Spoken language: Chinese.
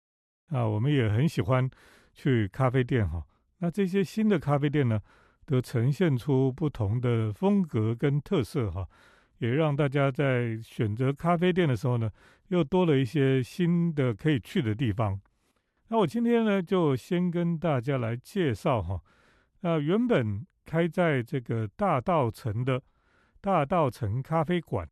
。啊，我们也很喜欢去咖啡店哈、啊。那这些新的咖啡店呢，都呈现出不同的风格跟特色哈、啊，也让大家在选择咖啡店的时候呢，又多了一些新的可以去的地方。那我今天呢，就先跟大家来介绍哈、啊。那原本开在这个大道城的。大道城咖啡馆